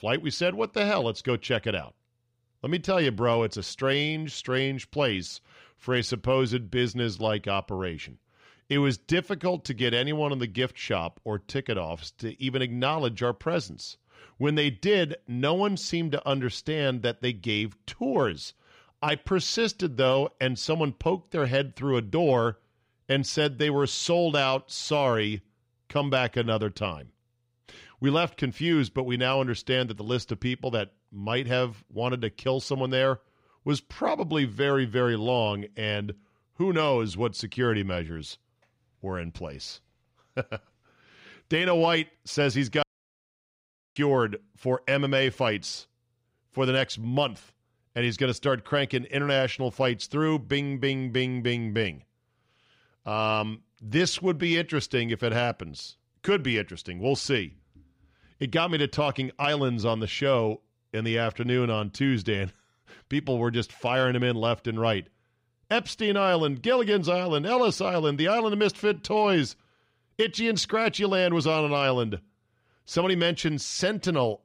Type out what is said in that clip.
We said, What the hell? Let's go check it out. Let me tell you, bro, it's a strange, strange place for a supposed business like operation. It was difficult to get anyone in the gift shop or ticket office to even acknowledge our presence. When they did, no one seemed to understand that they gave tours. I persisted though, and someone poked their head through a door and said they were sold out, sorry, come back another time. We left confused, but we now understand that the list of people that might have wanted to kill someone there was probably very, very long, and who knows what security measures were in place. Dana White says he's got secured for MMA fights for the next month. And he's going to start cranking international fights through. Bing, bing, bing, bing, bing. Um, this would be interesting if it happens. Could be interesting. We'll see. It got me to talking islands on the show in the afternoon on Tuesday, and people were just firing him in left and right. Epstein Island, Gilligan's Island, Ellis Island, the Island of Misfit Toys, Itchy and Scratchy Land was on an island. Somebody mentioned Sentinel